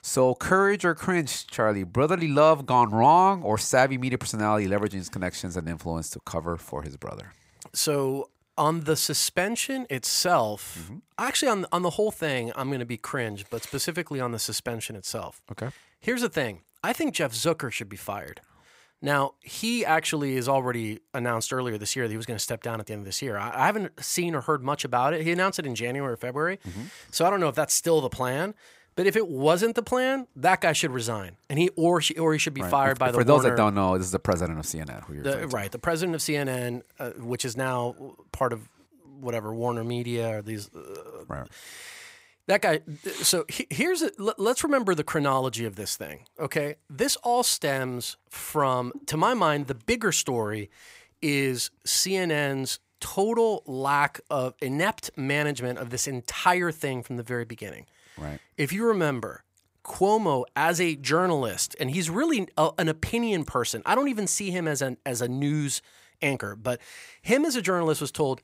so courage or cringe Charlie brotherly love gone wrong or savvy media personality leveraging his connections and influence to cover for his brother so on the suspension itself mm-hmm. actually on on the whole thing I'm gonna be cringe but specifically on the suspension itself okay here's the thing I think Jeff Zucker should be fired now he actually is already announced earlier this year that he was going to step down at the end of this year I, I haven't seen or heard much about it he announced it in January or February mm-hmm. so I don't know if that's still the plan. But if it wasn't the plan, that guy should resign, and he or, she, or he should be right. fired if, by if the. For those Warner, that don't know, this is the president of CNN. Who you're the, right, to. the president of CNN, uh, which is now part of whatever Warner Media or these. Uh, right. That guy. So he, here's a, l- let's remember the chronology of this thing. Okay, this all stems from, to my mind, the bigger story is CNN's total lack of inept management of this entire thing from the very beginning. Right. If you remember, Cuomo as a journalist, and he's really a, an opinion person. I don't even see him as an as a news anchor. But him as a journalist was told